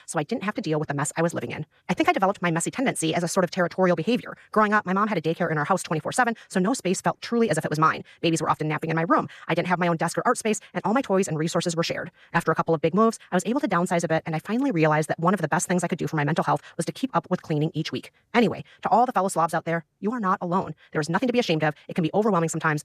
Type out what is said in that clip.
so I didn't have to deal with the mess I was living in. I think I developed my messy tendency as a sort of territorial behavior. Growing up, my mom had a daycare in our house 24 7, so no space felt truly as if it was mine. Babies were often napping in my room. I didn't have my own desk or art space, and all my toys and resources were shared. After a couple of big moves, I was able to downsize a bit, and I finally realized that one of the best things I could do for my mental health was to keep up with cleaning each week. Anyway, to all the fellow slobs out there, you are not alone. There is nothing to be ashamed of. It can be overwhelming sometimes,